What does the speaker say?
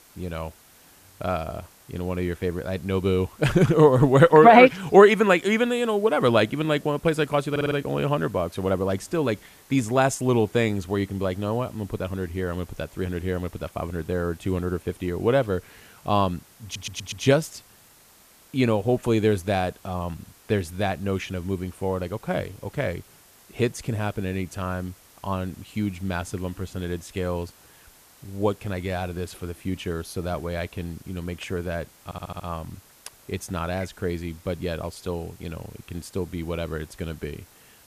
you know, uh, you know, one of your favorite, like Nobu, or or or, right. or or even like even you know whatever, like even like one place that costs you like only hundred bucks or whatever, like still like these last little things where you can be like, no, what? I'm gonna put that hundred here. I'm gonna put that three hundred here. I'm gonna put that five hundred there, or two hundred or fifty or whatever. Um, just you know, hopefully there's that um there's that notion of moving forward. Like, okay, okay, hits can happen anytime on huge, massive, unpercented scales what can I get out of this for the future so that way I can you know make sure that um, it's not as crazy but yet I'll still you know it can still be whatever it's going to be